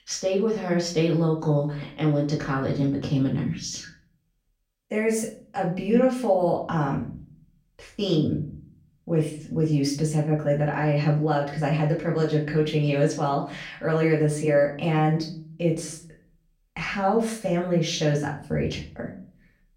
stayed with her stayed local and went to college and became a nurse there's a beautiful um, theme with with you specifically that i have loved because i had the privilege of coaching you as well earlier this year and it's how family shows up for each other